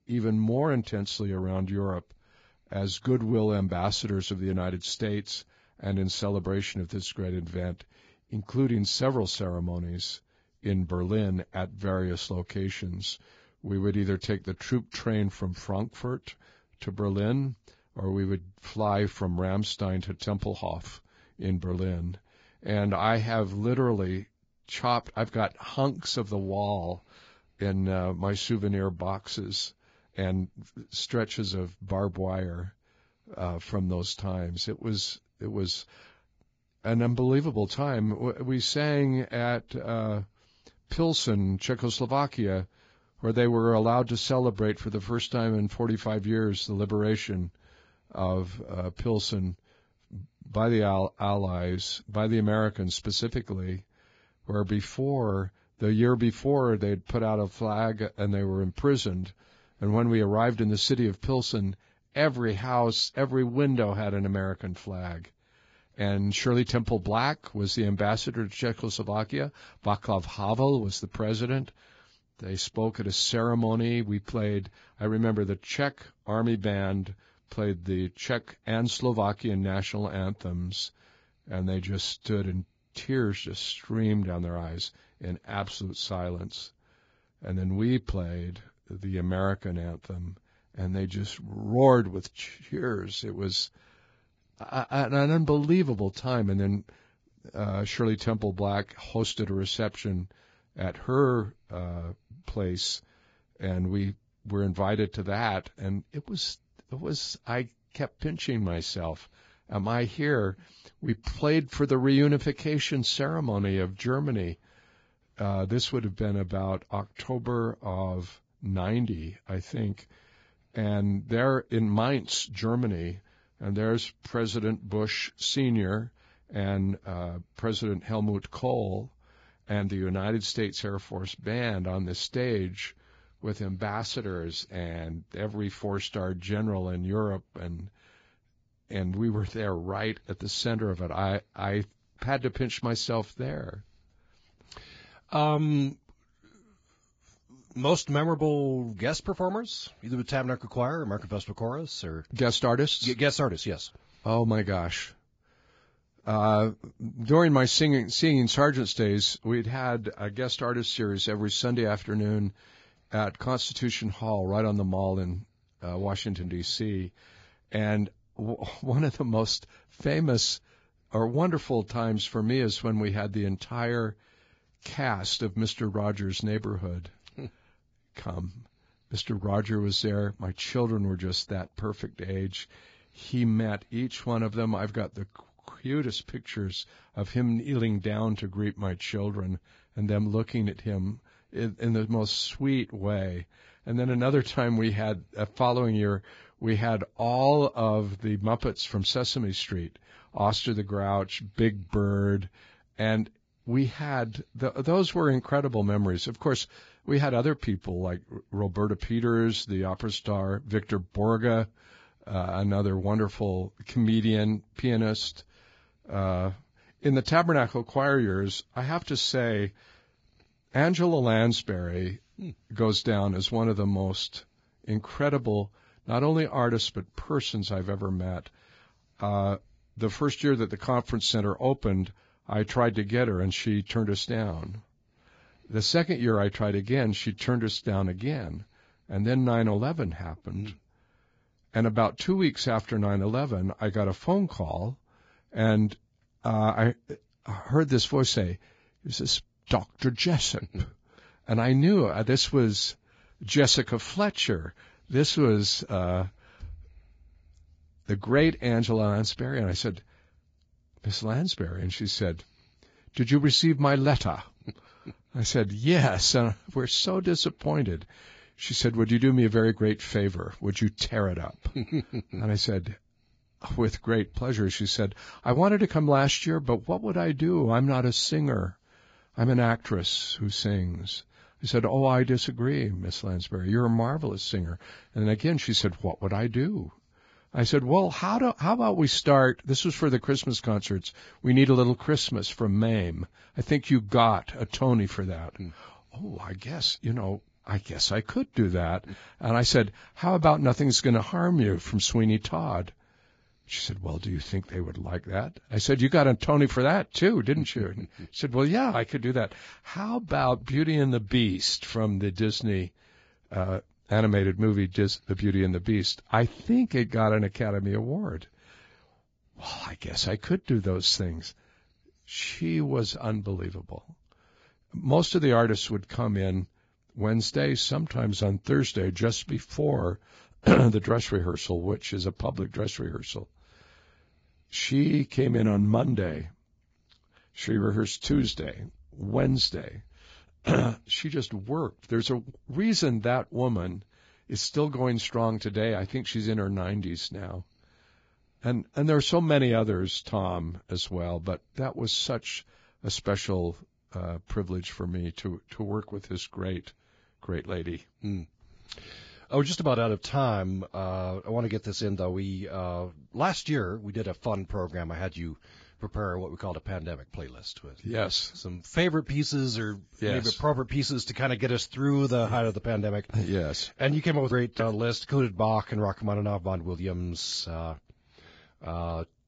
even more intensely around Europe as goodwill ambassadors of the United States, and in celebration of this great event, Including several ceremonies in Berlin at various locations. We would either take the troop train from Frankfurt to Berlin or we would fly from Ramstein to Tempelhof in Berlin. And I have literally chopped, I've got hunks of the wall in uh, my souvenir boxes and stretches of barbed wire uh, from those times. It was, it was. An unbelievable time. We sang at uh, Pilsen, Czechoslovakia, where they were allowed to celebrate for the first time in 45 years the liberation of uh, Pilsen by the al- Allies, by the Americans specifically, where before, the year before, they'd put out a flag and they were imprisoned. And when we arrived in the city of Pilsen, every house, every window had an American flag. And Shirley Temple Black was the ambassador to Czechoslovakia. Vaclav Havel was the president. They spoke at a ceremony. We played. I remember the Czech army band played the Czech and Slovakian national anthems, and they just stood and tears just streamed down their eyes in absolute silence. And then we played the American anthem, and they just roared with cheers. It was. An unbelievable time, and then uh, Shirley Temple Black hosted a reception at her uh, place, and we were invited to that. And it was, it was. I kept pinching myself. Am I here? We played for the reunification ceremony of Germany. Uh, this would have been about October of ninety, I think, and there in Mainz, Germany. And there's President Bush Senior, and uh, President Helmut Kohl, and the United States Air Force Band on the stage, with ambassadors and every four-star general in Europe, and and we were there right at the center of it. I I had to pinch myself there. Um. Most memorable guest performers, either with Tabernacle Choir, or American Festival Chorus, or guest artists? Gu- guest artists, yes. Oh my gosh. Uh, during my singing, singing sergeant's days, we'd had a guest artist series every Sunday afternoon at Constitution Hall, right on the mall in uh, Washington, D.C. And w- one of the most famous or wonderful times for me is when we had the entire cast of Mr. Rogers' Neighborhood come Mr. Roger was there my children were just that perfect age he met each one of them i've got the cutest pictures of him kneeling down to greet my children and them looking at him in the most sweet way and then another time we had a uh, following year we had all of the muppets from sesame street oster the grouch big bird and we had, the, those were incredible memories. Of course, we had other people like Roberta Peters, the opera star, Victor Borga, uh, another wonderful comedian, pianist. Uh, in the Tabernacle Choir years, I have to say, Angela Lansbury hmm. goes down as one of the most incredible, not only artists, but persons I've ever met. Uh, the first year that the conference center opened, I tried to get her and she turned us down. The second year I tried again, she turned us down again. And then 9 11 happened. Mm-hmm. And about two weeks after 9 11, I got a phone call and uh, I heard this voice say, Is this Dr. Jessup? And I knew uh, this was Jessica Fletcher. This was uh, the great Angela Ansperi. And I said, miss lansbury and she said did you receive my letter i said yes and we're so disappointed she said would you do me a very great favor would you tear it up and i said with great pleasure she said i wanted to come last year but what would i do i'm not a singer i'm an actress who sings i said oh i disagree miss lansbury you're a marvelous singer and then again she said what would i do I said, Well how do how about we start this was for the Christmas concerts. We need a little Christmas from Mame. I think you got a Tony for that. Mm-hmm. Oh, I guess, you know, I guess I could do that. And I said, How about nothing's gonna harm you from Sweeney Todd? She said, Well, do you think they would like that? I said, You got a Tony for that too, didn't you? and she said, Well, yeah, I could do that. How about Beauty and the Beast from the Disney uh Animated movie, The Beauty and the Beast. I think it got an Academy Award. Well, I guess I could do those things. She was unbelievable. Most of the artists would come in Wednesday, sometimes on Thursday, just before the dress rehearsal, which is a public dress rehearsal. She came in on Monday. She rehearsed Tuesday, Wednesday. She just worked. There's a reason that woman is still going strong today. I think she's in her 90s now, and and there are so many others. Tom as well, but that was such a special uh, privilege for me to to work with this great, great lady. Hmm. Oh, just about out of time. Uh, I want to get this in though. We uh, last year we did a fun program. I had you prepare what we called a pandemic playlist with. Yes. Some favorite pieces or yes. maybe appropriate pieces to kind of get us through the height of the pandemic. yes. And you came up with a great uh, list, included Bach and Rachmaninoff, von Williams, uh, uh,